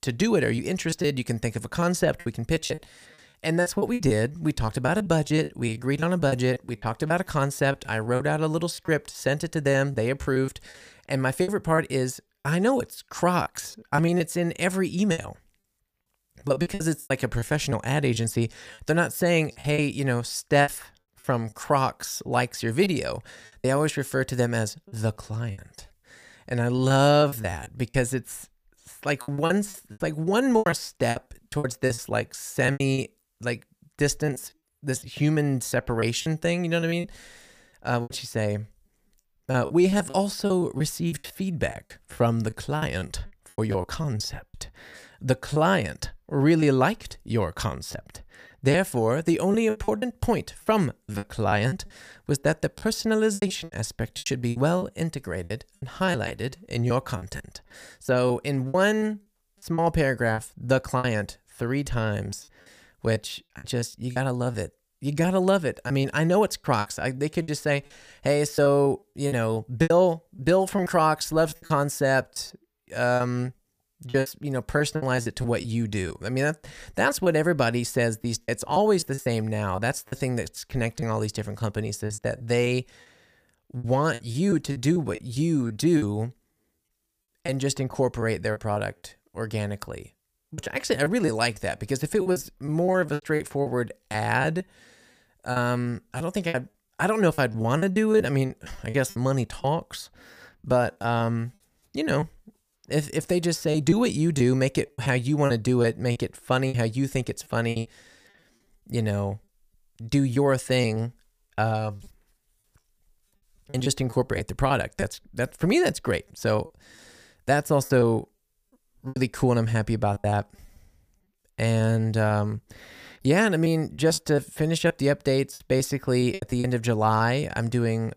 to do it. Are you interested? You can think of a concept. We can pitch it. And that's what we did. We talked about a budget. We agreed on a budget. We talked about a concept. I wrote out a little script, sent it to them. They approved. And my favorite part is I know it's Crocs. I mean, it's in every email. But because it's like a professional ad agency, they're not saying, hey, you know, Steph from Crocs likes your video. They always refer to them as the client. And I love that because it's like once it's like one more step towards this like semi like distance, this human separation thing, you know what I mean? Uh, what she say, uh, we have also received feedback from the client for your concept. The client really liked your concept. Therefore, the only important point from the client was that the personalization aspect should be well integrated and highlighted in your content. So, in one small paragraph, the client three times which I just you got to love it. You got to love it. I mean, I know it's Crocs. I, they could just say, "Hey, so, you know, Bill, Bill from Crocs loves the concept um just you know, personalize it to what you do. I mean, that, that's what everybody says these days. It's always the same now. That's the thing that's connecting all these different companies is that they want you to do what you do, and just incorporate their product organically. Which actually, I really like that because if it was more of a straightforward ad, um I don't think I'd. I don't know if I'd want to do it. I mean, I guess money talks, but um you know. If, if they just say do what you do make it how you want to do it make it funny how you think it's funny, you know, do your thing, uh, and just incorporate the product. That's that, for me. That's great. So that's also really cool, and I'm happy about that. And um, yeah, and I mean, just to finish up the updates, basically at the end of July, I'm doing